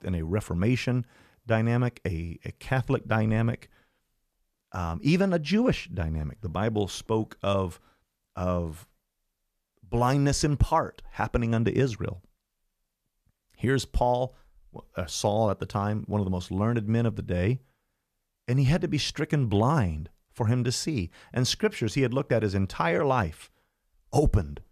in a reformation dynamic a, a catholic dynamic um, even a jewish dynamic. the bible spoke of of blindness in part happening unto israel here's paul uh, saul at the time one of the most learned men of the day. And he had to be stricken blind for him to see. and scriptures he had looked at his entire life opened